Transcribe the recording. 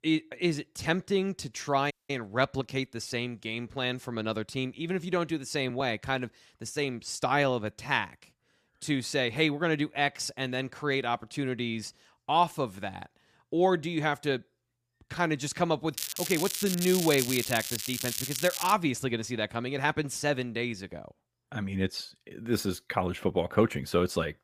is it tempting to try and replicate the same game plan from another team even if you don't do the same way kind of the same style of attack to say hey we're going to do x and then create opportunities off of that or do you have to kind of just come up with okay what's the new way we attack this defense because they're obviously going to see that coming it happened 7 days ago i mean it's this is college football coaching so it's like